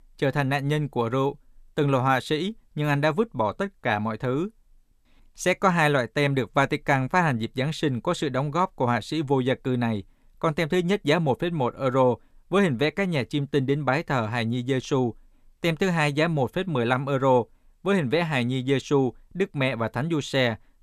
trở thành nạn nhân của rượu, từng là họa sĩ nhưng anh đã vứt bỏ tất cả mọi thứ. Sẽ có hai loại tem được Vatican phát hành dịp Giáng sinh có sự đóng góp của họa sĩ vô gia cư này, còn tem thứ nhất giá 1,1 euro với hình vẽ các nhà chim tinh đến bái thờ Hài Nhi giê Tem thứ hai giá 1,15 euro với hình vẽ Hài Nhi giê Đức Mẹ và Thánh Giuse